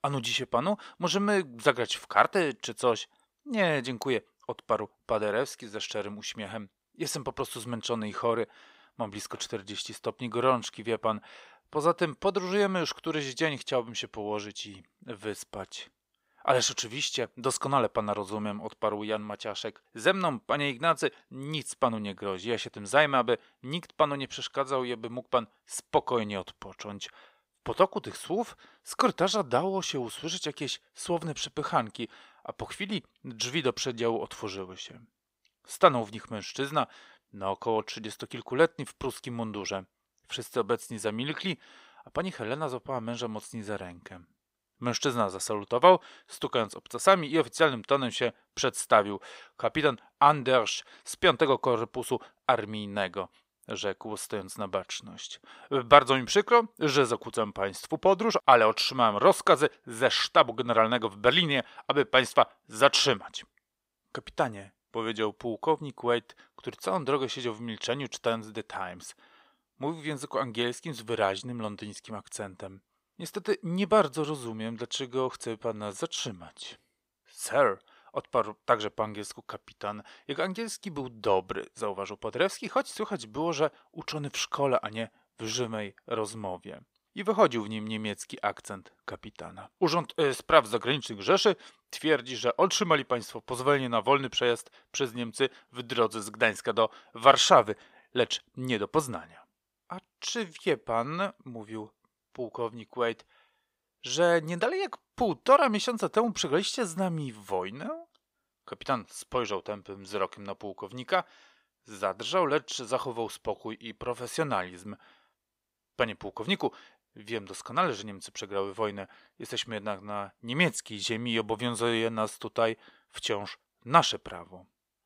A nudzi się panu? Możemy zagrać w karty czy coś? – Nie, dziękuję – odparł Paderewski ze szczerym uśmiechem. – Jestem po prostu zmęczony i chory. Mam blisko 40 stopni gorączki, wie pan – Poza tym podróżujemy już któryś dzień, chciałbym się położyć i wyspać. Ależ oczywiście, doskonale pana rozumiem odparł Jan Maciaszek. Ze mną, panie Ignacy, nic panu nie grozi. Ja się tym zajmę, aby nikt panu nie przeszkadzał, i aby mógł pan spokojnie odpocząć. W potoku tych słów z korytarza dało się usłyszeć jakieś słowne przepychanki, a po chwili drzwi do przedziału otworzyły się. Stanął w nich mężczyzna na około trzydziestokilkuletni w pruskim mundurze. Wszyscy obecni zamilkli, a pani Helena złapała męża mocniej za rękę. Mężczyzna zasalutował, stukając obcasami i oficjalnym tonem się przedstawił. Kapitan Anders z V Korpusu Armijnego, rzekł, stojąc na baczność. Bardzo mi przykro, że zakłócam państwu podróż, ale otrzymałem rozkazy ze Sztabu Generalnego w Berlinie, aby państwa zatrzymać. Kapitanie, powiedział pułkownik Wade, który całą drogę siedział w milczeniu, czytając The Times. Mówił w języku angielskim z wyraźnym londyńskim akcentem. Niestety nie bardzo rozumiem, dlaczego chce pana zatrzymać. Sir, odparł także po angielsku kapitan. Jego angielski był dobry, zauważył Potrewski, choć słychać było, że uczony w szkole, a nie w rzymej rozmowie. I wychodził w nim niemiecki akcent kapitana. Urząd e, Spraw Zagranicznych Rzeszy twierdzi, że otrzymali państwo pozwolenie na wolny przejazd przez Niemcy w drodze z Gdańska do Warszawy, lecz nie do Poznania. A czy wie pan, mówił pułkownik Wade, że niedalej jak półtora miesiąca temu przegraliście z nami wojnę? Kapitan spojrzał tępym wzrokiem na pułkownika, zadrżał, lecz zachował spokój i profesjonalizm. Panie pułkowniku, wiem doskonale, że Niemcy przegrały wojnę. Jesteśmy jednak na niemieckiej ziemi i obowiązuje nas tutaj wciąż nasze prawo?